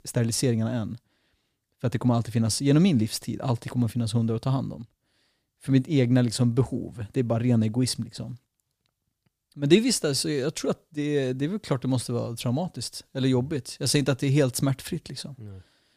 steriliseringarna än För att det kommer alltid finnas Genom min livstid Alltid kommer finnas hundar att ta hand om För mitt egna liksom behov Det är bara ren egoism liksom Men det är visst alltså, Jag tror att det Det är väl klart det måste vara traumatiskt Eller jobbigt Jag säger inte att det är helt smärtfritt liksom mm.